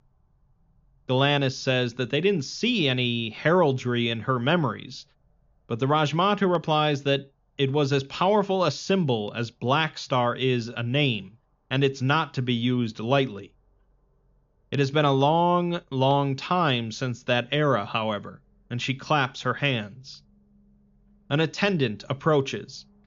Galanis says that they didn't see any heraldry in her memories, but the Rajmatu replies that it was as powerful a symbol as Black Star is a name, and it's not to be used lightly. It has been a long, long time since that era, however, and she claps her hands. An attendant approaches,